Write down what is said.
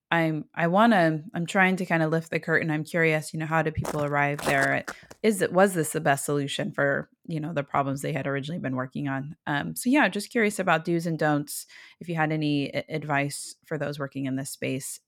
I'm, I wanna, I'm trying to kind of lift the curtain. I'm curious, you know, how do people arrive there? At, is it was this the best solution for? you know the problems they had originally been working on um, so yeah just curious about do's and don'ts if you had any advice for those working in this space